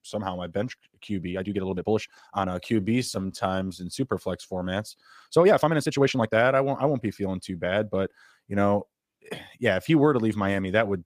somehow my bench QB, I do get a little bit bullish on a QB sometimes in super flex formats. So yeah, if I'm in a situation like that, I won't I won't be feeling too bad. But you know. Yeah, if he were to leave Miami, that would